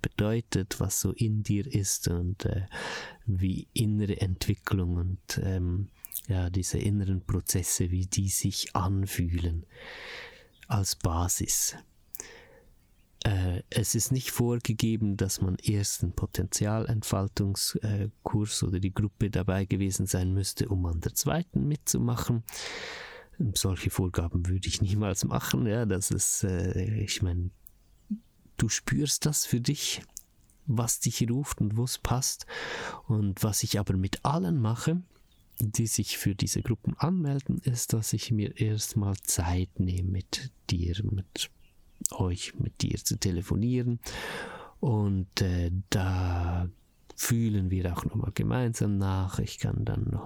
bedeutet, was so in dir ist und äh, wie innere Entwicklung und ähm, ja, diese inneren Prozesse, wie die sich anfühlen als Basis. Es ist nicht vorgegeben, dass man ersten Potenzialentfaltungskurs oder die Gruppe dabei gewesen sein müsste, um an der zweiten mitzumachen. Solche Vorgaben würde ich niemals machen. Ja, das ist, ich meine, du spürst das für dich, was dich ruft und wo es passt. Und was ich aber mit allen mache, die sich für diese Gruppen anmelden, ist, dass ich mir erstmal Zeit nehme mit dir, mit euch mit dir zu telefonieren. Und äh, da fühlen wir auch noch mal gemeinsam nach. Ich kann dann